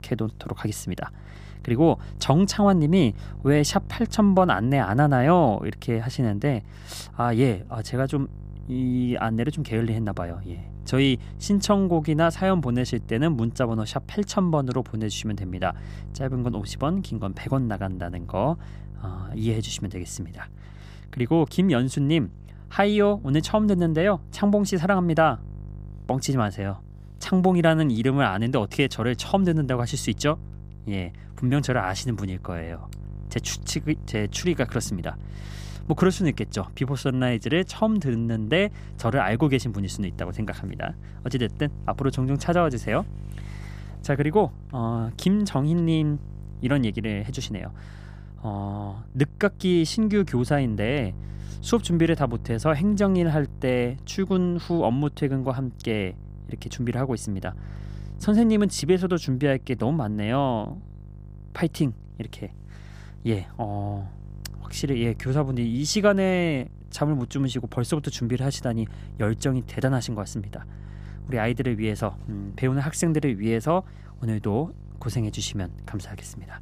놓도록 하겠습니다. 그리고 정창원님이 왜샵 8000번 안내 안 하나요? 이렇게 하시는데 아예 제가 좀이 안내를 좀 게을리 했나봐요 예, 저희 신청곡이나 사연 보내실 때는 문자번호 샵 8000번으로 보내주시면 됩니다 짧은 건 50원 긴건 100원 나간다는 거 어, 이해해 주시면 되겠습니다 그리고 김연수님 하이요 오늘 처음 듣는데요 창봉씨 사랑합니다 뻥치지 마세요 창봉이라는 이름을 아는데 어떻게 저를 처음 듣는다고 하실 수 있죠? 예 분명 저를 아시는 분일 거예요 제 추측이 제 추리가 그렇습니다 뭐 그럴 수는 있겠죠 비포선라이즈를 처음 듣는데 저를 알고 계신 분일 수는 있다고 생각합니다 어찌 됐든 앞으로 종종 찾아와 주세요 자 그리고 어, 김정희님 이런 얘기를 해주시네요 어, 늦깎이 신규 교사인데 수업 준비를 다 못해서 행정일 할때 출근 후 업무 퇴근과 함께 이렇게 준비를 하고 있습니다. 선생님은 집에서도 준비할 게 너무 많네요. 파이팅 이렇게 예어 확실히 예 교사 분이 이 시간에 잠을 못 주무시고 벌써부터 준비를 하시다니 열정이 대단하신 것 같습니다. 우리 아이들을 위해서 음, 배우는 학생들을 위해서 오늘도 고생해 주시면 감사하겠습니다.